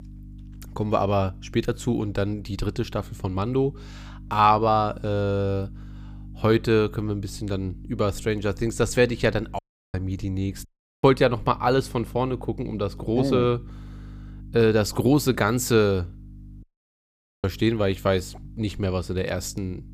Kommen wir aber später zu und dann die dritte Staffel von Mando. Aber äh, heute können wir ein bisschen dann über Stranger Things, das werde ich ja dann auch mal mir die nächsten. wollte ja noch mal alles von vorne gucken, um das große, oh. äh, das große Ganze verstehen, weil ich weiß nicht mehr, was in der ersten